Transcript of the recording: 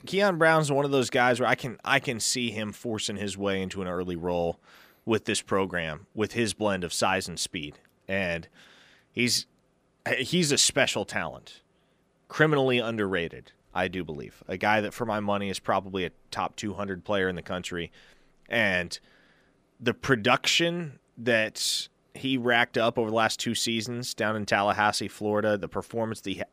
Keon Brown's one of those guys where I can I can see him forcing his way into an early role with this program with his blend of size and speed. And he's, he's a special talent. Criminally underrated, I do believe. A guy that, for my money, is probably a top 200 player in the country. And the production that's he racked up over the last two seasons down in tallahassee florida the performance